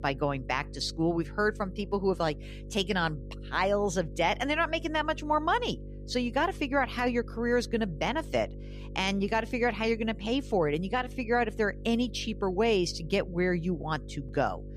by going back to school? We've heard from people who have like taken on piles of debt and they're not making that much more money. So, you got to figure out how your career is going to benefit and you got to figure out how you're going to pay for it. And you got to figure out if there are any cheaper ways to get where you want to go.